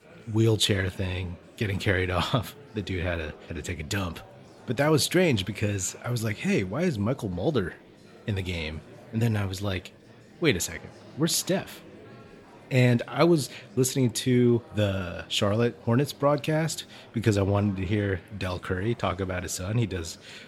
wheelchair thing getting carried off the dude had to, had to take a dump but that was strange because I was like, hey, why is Michael Mulder in the game? And then I was like, wait a second, where's Steph? And I was listening to the Charlotte Hornets broadcast because I wanted to hear Del Curry talk about his son. He does